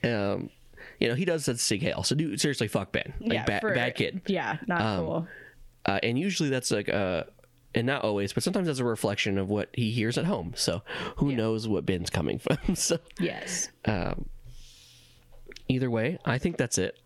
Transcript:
um you know, he does that. Sig Hale. So do seriously fuck Ben. Like, yeah, ba- bad kid. It. Yeah, not um, cool. Uh, and usually that's like a uh, and not always, but sometimes as a reflection of what he hears at home. So who yeah. knows what Ben's coming from? so yes. Uh, either way, I think that's it.